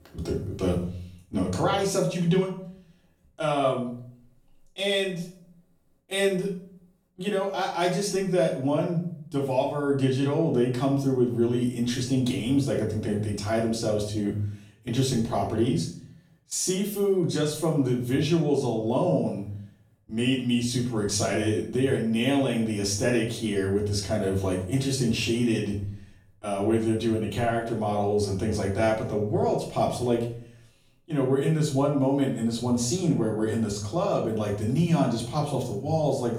with the, with the you know the karate stuff that you've been doing um and and you know I, I just think that one devolver digital they come through with really interesting games like i think they, they tie themselves to interesting properties seafood just from the visuals alone made me super excited they are nailing the aesthetic here with this kind of like interesting shaded uh way they're doing the character models and things like that but the world's pop so like you know we're in this one moment in this one scene where we're in this club and like the neon just pops off the walls like